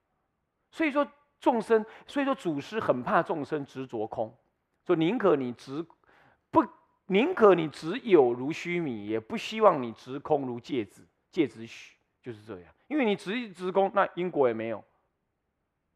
所以说。众生，所以说祖师很怕众生执着空，以宁可你执不，宁可你只有如虚名，也不希望你执空如戒子，戒子许就是这样。因为你执一执空，那因果也没有